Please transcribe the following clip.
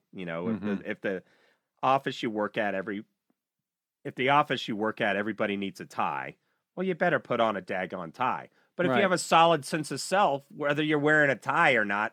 you know, mm-hmm. if the, if the Office you work at every if the office you work at everybody needs a tie, well, you better put on a dag tie. But right. if you have a solid sense of self, whether you're wearing a tie or not